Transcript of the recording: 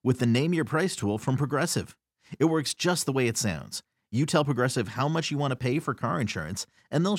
with the Name Your Price tool from Progressive. It works just the way it sounds. You tell Progressive how much you want to pay for car insurance, and